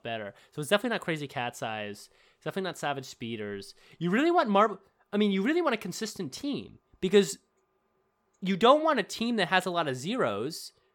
better. So it's definitely not Crazy Cat Size. It's definitely not Savage Speeders. You really want marble. I mean, you really want a consistent team because you don't want a team that has a lot of zeros.